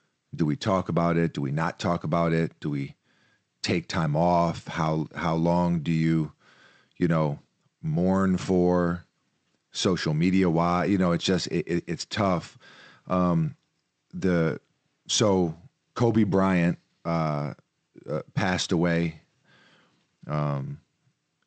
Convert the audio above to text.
do we talk about it? Do we not talk about it? Do we take time off? How how long do you, you know? mourn for social media why you know it's just it, it, it's tough um the so kobe bryant uh, uh passed away um